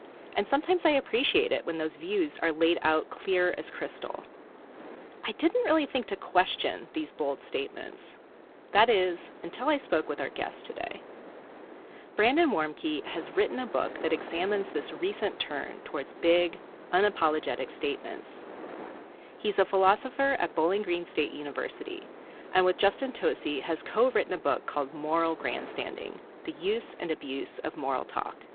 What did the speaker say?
and sometimes i appreciate it when those views are laid out clear as crystal i didn't really think to question these bold statements that is until i spoke with our guest today brandon warmke has written a book that examines this recent turn towards big unapologetic statements he's a philosopher at bowling green state university and with justin tosi has co-written a book called moral grandstanding the use and abuse of moral talk